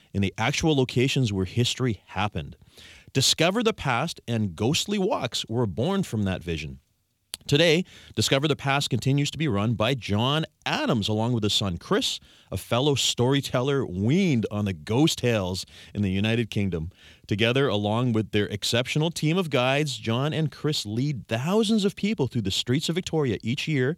in the actual locations where history happened. Discover the Past and Ghostly Walks were born from that vision. Today, Discover the Past continues to be run by John Adams along with his son Chris, a fellow storyteller weaned on the ghost tales in the United Kingdom together along with their exceptional team of guides John and Chris lead thousands of people through the streets of Victoria each year